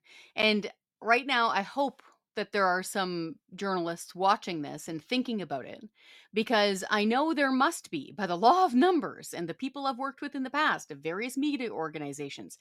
And right now, I hope that there are some journalists watching this and thinking about it, because I know there must be, by the law of numbers and the people I've worked with in the past of various media organizations,